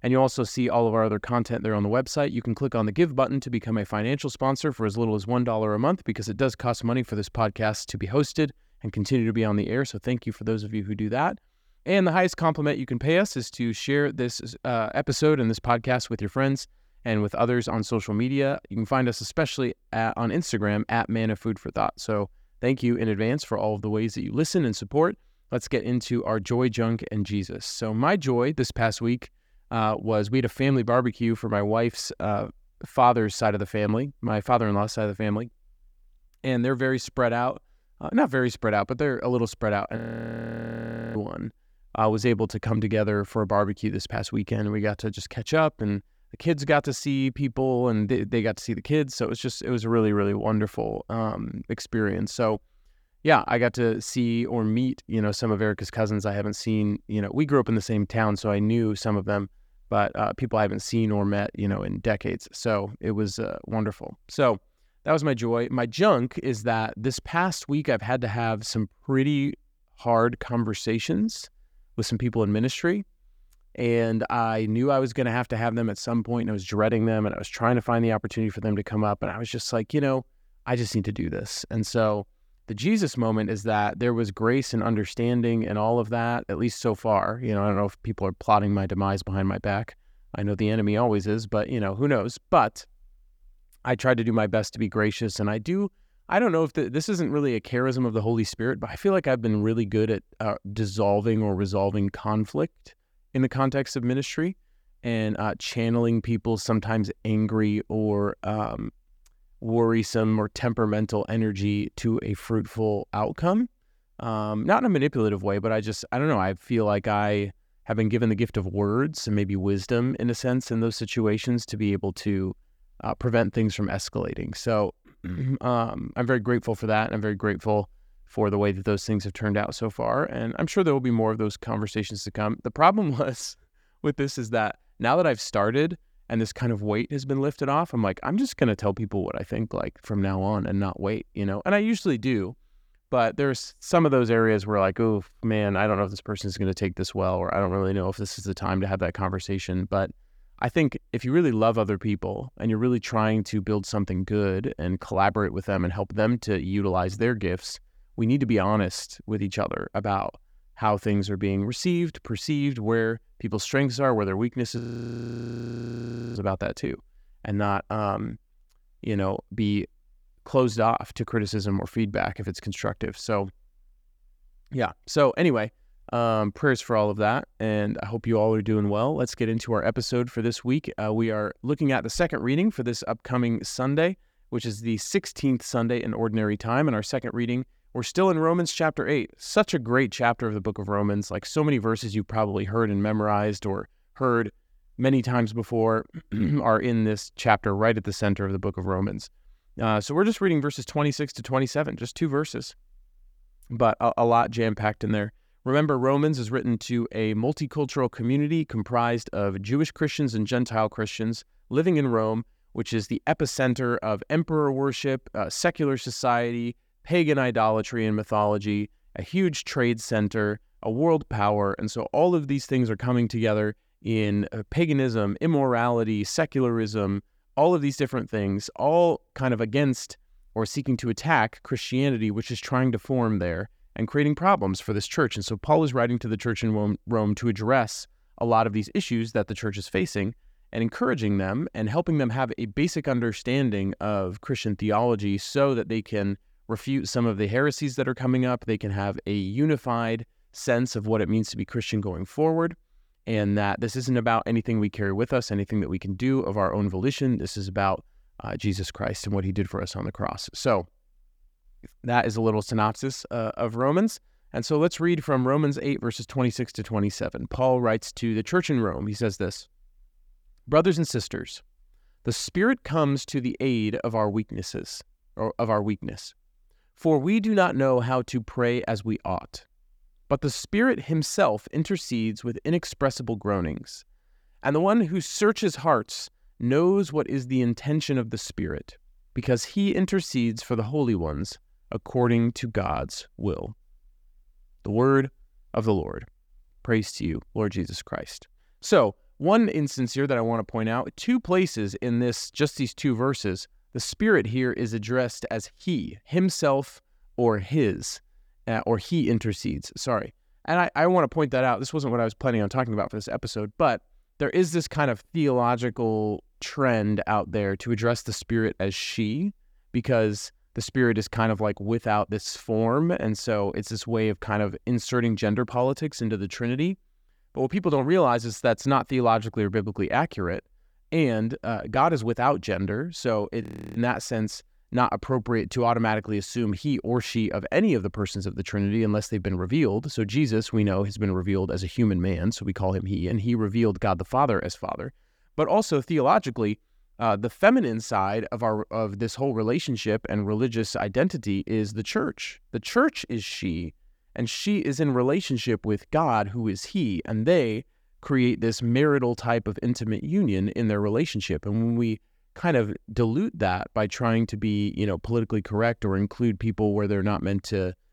and you also see all of our other content there on the website you can click on the give button to become a financial sponsor for as little as $1 a month because it does cost money for this podcast to be hosted and continue to be on the air so thank you for those of you who do that and the highest compliment you can pay us is to share this uh, episode and this podcast with your friends and with others on social media you can find us especially at, on instagram at man of food for Thought. so thank you in advance for all of the ways that you listen and support let's get into our joy junk and jesus so my joy this past week uh, was we had a family barbecue for my wife's uh, father's side of the family, my father in law's side of the family. And they're very spread out, uh, not very spread out, but they're a little spread out. And everyone uh, was able to come together for a barbecue this past weekend. We got to just catch up, and the kids got to see people, and they, they got to see the kids. So it was just, it was a really, really wonderful um, experience. So, yeah, I got to see or meet, you know, some of Erica's cousins I haven't seen, you know, we grew up in the same town, so I knew some of them, but uh, people I haven't seen or met, you know in decades. So it was uh, wonderful. So that was my joy. My junk is that this past week, I've had to have some pretty hard conversations with some people in ministry, and I knew I was gonna have to have them at some point and I was dreading them and I was trying to find the opportunity for them to come up. and I was just like, you know, I just need to do this. And so, the Jesus moment is that there was grace and understanding and all of that. At least so far, you know. I don't know if people are plotting my demise behind my back. I know the enemy always is, but you know who knows. But I tried to do my best to be gracious, and I do. I don't know if the, this isn't really a charism of the Holy Spirit, but I feel like I've been really good at uh, dissolving or resolving conflict in the context of ministry and uh, channeling people sometimes angry or. um, worrisome or temperamental energy to a fruitful outcome. Um, not in a manipulative way, but I just, I don't know. I feel like I have been given the gift of words and maybe wisdom in a sense, in those situations to be able to uh, prevent things from escalating. So um, I'm very grateful for that. I'm very grateful for the way that those things have turned out so far. And I'm sure there will be more of those conversations to come. The problem was with this is that now that I've started, And this kind of weight has been lifted off. I'm like, I'm just going to tell people what I think like from now on and not wait, you know? And I usually do, but there's some of those areas where, like, oh man, I don't know if this person is going to take this well, or I don't really know if this is the time to have that conversation. But I think if you really love other people and you're really trying to build something good and collaborate with them and help them to utilize their gifts, we need to be honest with each other about. How things are being received, perceived, where people's strengths are, where their weaknesses ourselves about that too, and not, um, you know, be closed off to criticism or feedback if it's constructive. So, yeah. So anyway, um, prayers for all of that, and I hope you all are doing well. Let's get into our episode for this week. Uh, we are looking at the second reading for this upcoming Sunday, which is the 16th Sunday in Ordinary Time, and our second reading. We're still in Romans chapter 8. Such a great chapter of the book of Romans. Like so many verses you've probably heard and memorized or heard many times before are in this chapter right at the center of the book of Romans. Uh, so we're just reading verses 26 to 27, just two verses, but a, a lot jam packed in there. Remember, Romans is written to a multicultural community comprised of Jewish Christians and Gentile Christians living in Rome, which is the epicenter of emperor worship, uh, secular society. Pagan idolatry and mythology, a huge trade center, a world power. And so all of these things are coming together in paganism, immorality, secularism, all of these different things, all kind of against or seeking to attack Christianity, which is trying to form there and creating problems for this church. And so Paul is writing to the church in Rome to address a lot of these issues that the church is facing and encouraging them and helping them have a basic understanding of Christian theology so that they can. Refute some of the heresies that are coming up. They can have a unified sense of what it means to be Christian going forward, and that this isn't about anything we carry with us, anything that we can do of our own volition. This is about uh, Jesus Christ and what he did for us on the cross. So that is a little synopsis uh, of Romans. And so let's read from Romans 8, verses 26 to 27. Paul writes to the church in Rome, he says this Brothers and sisters, the Spirit comes to the aid of our weaknesses, or of our weakness. For we do not know how to pray as we ought, but the Spirit Himself intercedes with inexpressible groanings. And the one who searches hearts knows what is the intention of the Spirit, because He intercedes for the holy ones according to God's will. The Word of the Lord. Praise to you, Lord Jesus Christ. So, one instance here that I want to point out two places in this, just these two verses. The spirit here is addressed as he, himself or his, uh, or he intercedes. Sorry. And I, I want to point that out. This wasn't what I was planning on talking about for this episode, but there is this kind of theological trend out there to address the spirit as she because the spirit is kind of like without this form. And so it's this way of kind of inserting gender politics into the Trinity. But what people don't realize is that's not theologically or biblically accurate and uh, god is without gender so it's in that sense not appropriate to automatically assume he or she of any of the persons of the trinity unless they've been revealed so jesus we know has been revealed as a human man so we call him he and he revealed god the father as father but also theologically uh, the feminine side of our of this whole relationship and religious identity is the church the church is she and she is in relationship with god who is he and they create this marital type of intimate union in their relationship and when we kind of dilute that by trying to be, you know, politically correct or include people where they're not meant to,